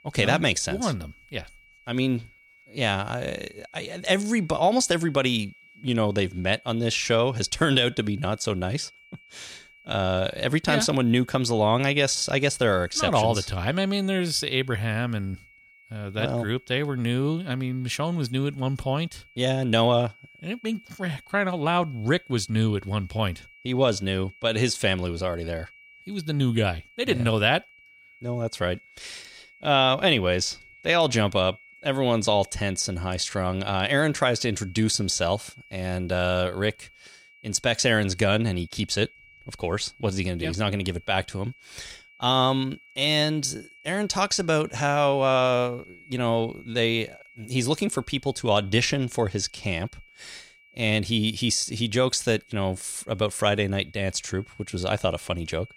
you know, that makes sense. Warn them. Yeah. I mean yeah, I, I, every, almost everybody, you know, they've met on this show has turned out to be not so nice. Uh, every time yeah. someone new comes along, I guess I guess there are exceptions. Not all the time. I mean there's Abraham and uh, that well, group. They were new. I mean Michonne was new at one point. Yeah, Noah. I mean, crying out loud, Rick was new at one point. He was new, but his family was already there. He was the new guy. They didn't yeah. know that. No, that's right. Uh anyways, they all jump up. Everyone's all tense and high strung. Uh Aaron tries to introduce himself and uh Rick inspects Aaron's gun and he keeps it. Of course, what's he going to do? Yep. He's not going to give it back to him. Um, and Aaron talks about how uh, you know they he's looking for people to audition for his camp, and he he he jokes that you know f- about Friday night dance troupe, which was I thought a funny joke.